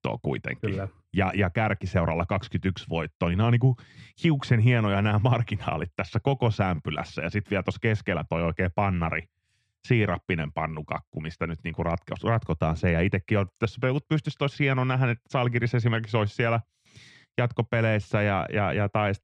kuitenkin, Kyllä. ja, ja kärkiseuralla 21 voittoa, niin nämä on niin hiuksen hienoja nämä marginaalit tässä koko Sämpylässä, ja sitten vielä tuossa keskellä tuo oikea pannari siirappinen pannukakku, mistä nyt niin kuin ratkotaan se. Ja itsekin on tässä pystyssä tosi hienoa nähdä, että Salgiris esimerkiksi olisi siellä jatkopeleissä ja, ja, ja